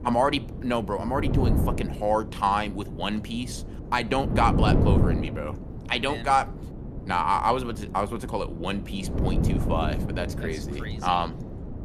I'm already no bro. I'm already doing fucking hard time with One Piece. I don't got Black Clover in me, bro. I don't Man. got. Nah, I, I was about to. I was about to call it One Piece .25, but that's crazy. That's crazy. Um,